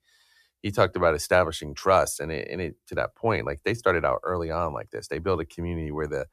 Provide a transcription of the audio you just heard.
he talked about establishing trust, and it, and it to that point, like they started out early on, like this, they build a community where the